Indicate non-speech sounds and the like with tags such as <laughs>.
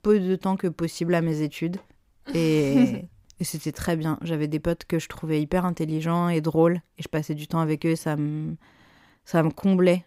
peu de temps que possible à mes études. Et, <laughs> et c'était très bien. J'avais des potes que je trouvais hyper intelligents et drôles. Et je passais du temps avec eux et ça me, ça me comblait.